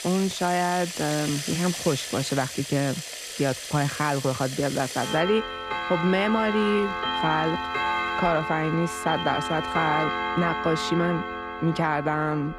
اون شاید یکم هم خشک باشه وقتی که بیاد پای خلق بخواد بیاد وسط ولی خب معماری خلق کارافینی صد درصد خلق نقاشی من میکردم